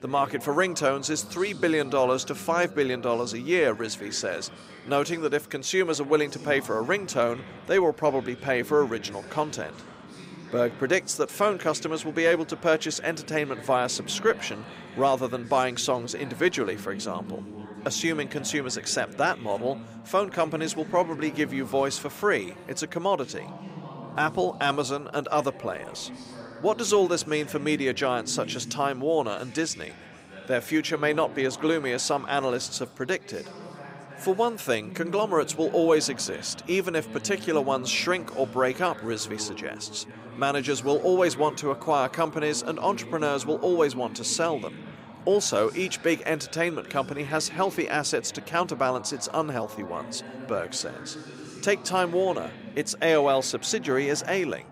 The market for ringtones is three billion dollars to five billion dollars a year, Rizvi says, noting that if consumers are willing to pay for a ringtone, they will probably pay for original content. Berg predicts that phone customers will be able to purchase entertainment via subscription rather than buying songs individually. For example, assuming consumers accept that model, phone companies will probably give you voice for free. It's a commodity. Apple, Amazon, and other players. What does all this mean for media giants such as Time Warner and Disney? Their future may not be as gloomy as some analysts have predicted. For one thing, conglomerates will always exist, even if particular ones shrink or break up, Rizvi suggests. Managers will always want to acquire companies, and entrepreneurs will always want to sell them. Also, each big entertainment company has healthy assets to counterbalance its unhealthy ones, Berg says. Take Time Warner. Its AOL subsidiary is ailing.